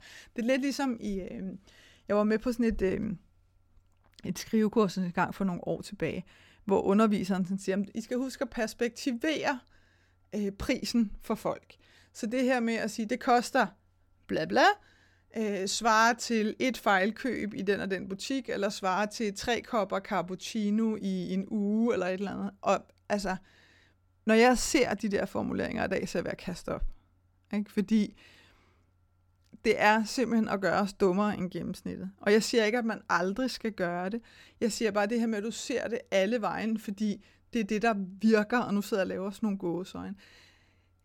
Det er lidt ligesom i... jeg var med på sådan et, et, skrivekurs en gang for nogle år tilbage, hvor underviseren sådan siger, at I skal huske at perspektivere prisen for folk. Så det her med at sige, at det koster bla bla, svare svarer til et fejlkøb i den og den butik, eller svarer til tre kopper cappuccino i en uge, eller et eller andet. Og, altså, når jeg ser de der formuleringer i dag, så er jeg ved at kaste op. Ik? Fordi det er simpelthen at gøre os dummere end gennemsnittet. Og jeg siger ikke, at man aldrig skal gøre det. Jeg siger bare det her med, at du ser det alle vejen, fordi det er det, der virker, og nu sidder jeg og laver sådan nogle gode